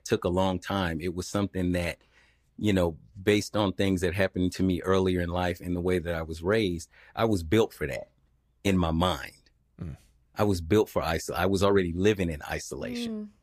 took a long time. It was something that, you know, based on things that happened to me earlier in life and the way that I was raised, I was built for that in my mind. Mm. I was built for isolation. I was already living in isolation. Mm.